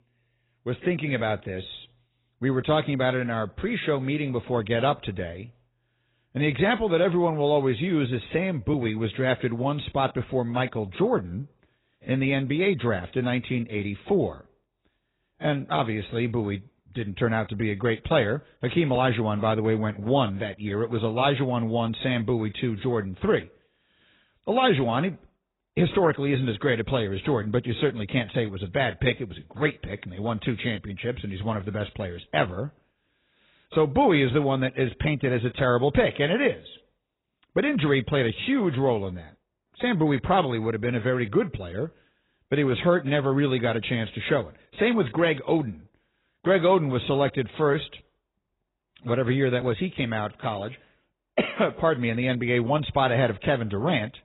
Was thinking about this. We were talking about it in our pre-show meeting before get up today. And the example that everyone will always use is Sam Bowie was drafted one spot before Michael Jordan in the NBA draft in 1984. And obviously Bowie didn't turn out to be a great player. Hakeem Olajuwon, by the way, went one that year. It was Olajuwon one, Sam Bowie two, Jordan three. Olajuwon he. Historically, isn't as great a player as Jordan, but you certainly can't say it was a bad pick. It was a great pick, and they won two championships. And he's one of the best players ever. So Bowie is the one that is painted as a terrible pick, and it is. But injury played a huge role in that. Sam Bowie probably would have been a very good player, but he was hurt and never really got a chance to show it. Same with Greg Oden. Greg Oden was selected first, whatever year that was. He came out of college. Pardon me. In the NBA, one spot ahead of Kevin Durant.